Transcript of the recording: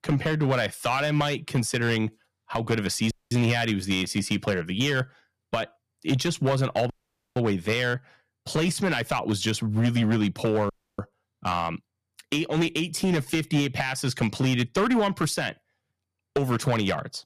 compared to what I thought I might. Considering how good of a season he had, he was the ACC Player of the Year, but it just wasn't all the way there. Placement I thought was just really, really poor. Um, eight, only eighteen of fifty-eight passes completed, thirty-one percent over 20 yards